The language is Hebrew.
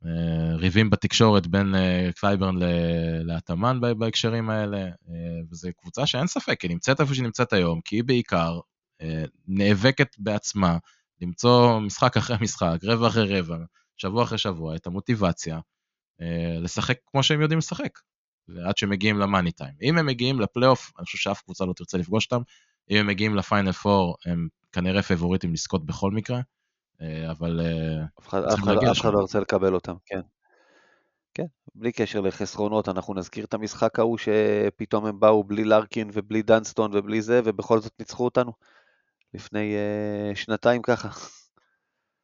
ריבים בתקשורת בין קלייברן להתאמ"ן בהקשרים האלה, וזו קבוצה שאין ספק, היא נמצאת איפה שהיא נמצאת היום, כי היא בעיקר נאבקת בעצמה למצוא משחק אחרי משחק, רבע אחרי רבע, שבוע אחרי שבוע, את המוטיבציה לשחק כמו שהם יודעים לשחק, ועד שמגיעים למאני טיים. אם הם מגיעים לפלי אוף, אני חושב שאף קבוצה לא תרצה לפגוש אותם, אם הם מגיעים לפיינל פור, הם כנראה פבוריטים לזכות בכל מקרה. אבל אף אחד לא ארצה לקבל אותם, כן. כן, בלי קשר לחסרונות, אנחנו נזכיר את המשחק ההוא שפתאום הם באו בלי לארקין ובלי דנסטון ובלי זה, ובכל זאת ניצחו אותנו. לפני שנתיים ככה.